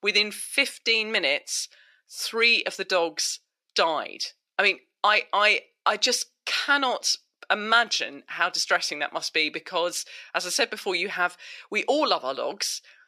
within fifteen minutes, three of the dogs died. I mean, I I I just cannot imagine how distressing that must be. Because as I said before, you have we all love our dogs,